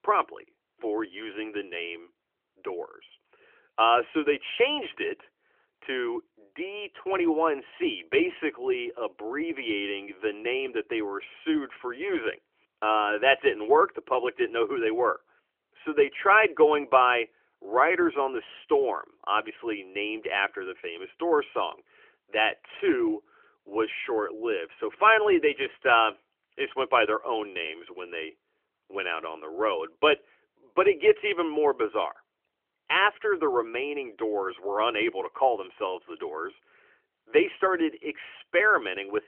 promptly for using the name doors uh, so they changed it to d21c basically abbreviating the name that they were sued for using uh, that didn't work the public didn't know who they were so they tried going by riders on the storm obviously named after the famous doors song that too was short lived so finally they just uh they just went by their own names when they Went out on the road, but but it gets even more bizarre. After the remaining doors were unable to call themselves the doors, they started experimenting with